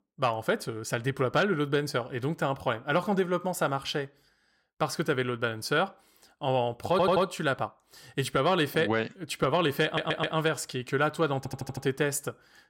bah en fait, ça ne le déploie pas, le load balancer, et donc tu as un problème. Alors qu'en développement, ça marchait, parce que tu avais le load balancer, en prod, tu l'as pas. Et tu peux, avoir l'effet, ouais. tu peux avoir l'effet inverse, qui est que là, toi, dans tes tests,